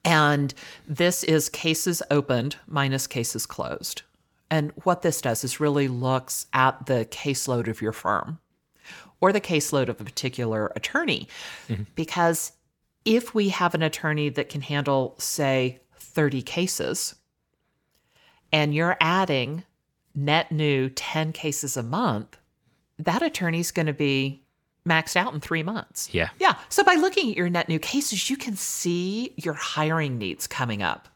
And this is cases opened minus cases closed. And what this does is really looks at the caseload of your firm. Or the caseload of a particular attorney. Mm-hmm. Because if we have an attorney that can handle, say, 30 cases, and you're adding net new 10 cases a month, that attorney's gonna be maxed out in three months. Yeah. Yeah. So by looking at your net new cases, you can see your hiring needs coming up